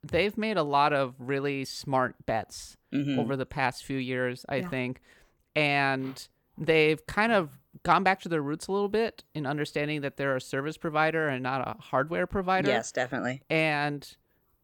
they've made a lot of really smart bets mm-hmm. over the past few years, I yeah. think. And they've kind of gone back to their roots a little bit in understanding that they're a service provider and not a hardware provider. Yes, definitely. And